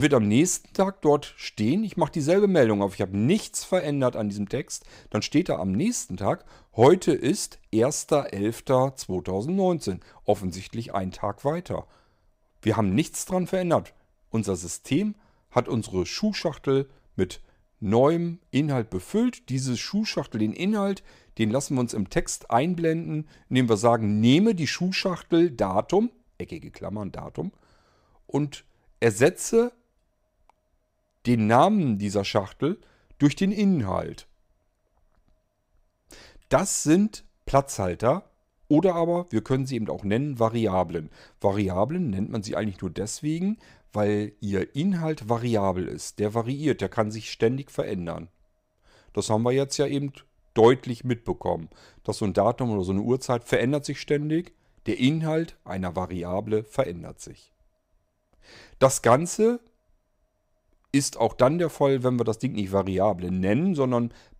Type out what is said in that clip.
wird am nächsten Tag dort stehen, ich mache dieselbe Meldung auf, ich habe nichts verändert an diesem Text. Dann steht da am nächsten Tag, heute ist 1.11.2019, offensichtlich ein Tag weiter. Wir haben nichts dran verändert. Unser System hat unsere Schuhschachtel mit neuem Inhalt befüllt. Dieses Schuhschachtel, den Inhalt, den lassen wir uns im Text einblenden, indem wir sagen, nehme die Schuhschachtel Datum, eckige Klammern, Datum, und ersetze den Namen dieser Schachtel durch den Inhalt. Das sind Platzhalter oder aber, wir können sie eben auch nennen, Variablen. Variablen nennt man sie eigentlich nur deswegen, weil ihr Inhalt Variabel ist, der variiert, der kann sich ständig verändern. Das haben wir jetzt ja eben deutlich mitbekommen, dass so ein Datum oder so eine Uhrzeit verändert sich ständig, der Inhalt einer Variable verändert sich. Das Ganze... Ist auch dann der Fall, wenn wir das Ding nicht Variable nennen, sondern